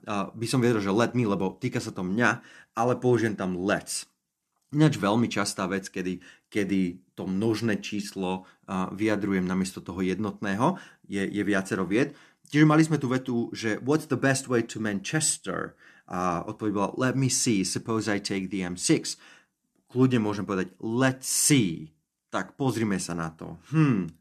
uh, by som vedel, že let me, lebo týka sa to mňa, ale použijem tam let's. Ináč veľmi častá vec, kedy, kedy to množné číslo uh, vyjadrujem namiesto toho jednotného, je, je viacero vied. Tým, mali sme tú vetu, že what's the best way to Manchester? Uh, a bola let me see, suppose I take the M6. Kľudne môžem povedať let's see tak pozrime sa na to. Hmm,